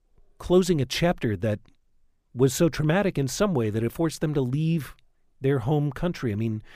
closing a chapter that was so traumatic in some way that it forced them to leave their home country. I mean,